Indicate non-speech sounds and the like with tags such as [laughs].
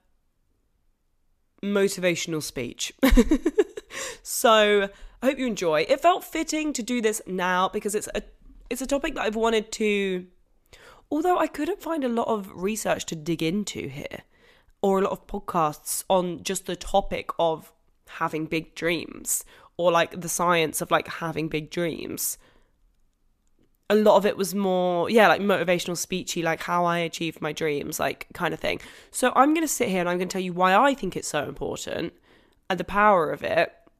motivational speech. [laughs] so I hope you enjoy. It felt fitting to do this now because it's a it's a topic that I've wanted to although i couldn't find a lot of research to dig into here or a lot of podcasts on just the topic of having big dreams or like the science of like having big dreams a lot of it was more yeah like motivational speechy like how i achieve my dreams like kind of thing so i'm going to sit here and i'm going to tell you why i think it's so important and the power of it